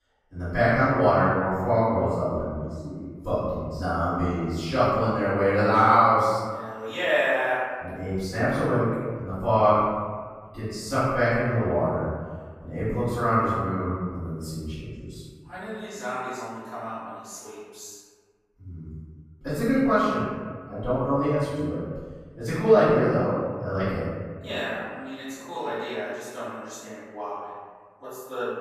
and then back on the water more fog rolls up and we see fucking zombies shuffling their way to the house. Hell yeah. And Abe snaps awake and the fog gets sucked back into the water. And Abe looks around his room, and then the scene changes. Why do these zombies only come out when he sleeps? Mm-hmm. It's a good question. I don't know the answer to it. It's a cool idea, though. I like it. Yeah, I mean, it's a cool idea. I just don't understand why. What's the